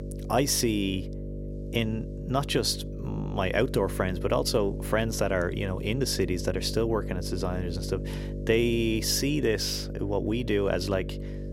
i see in not just my outdoor friends but also friends that are you know in the cities that are still working as designers and stuff they see this what we do as like